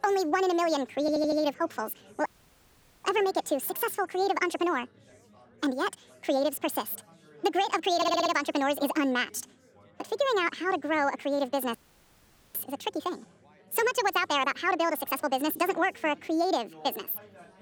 only one in a million creative hopefuls will ever make it to successful creative entrepreneur. And yet, creatives persist. The grit of creative entrepreneurs is unmatched. But figuring out how to grow a creative business is a tricky thing. So much of what's out there about how to build a successful business doesn't work for a creative business.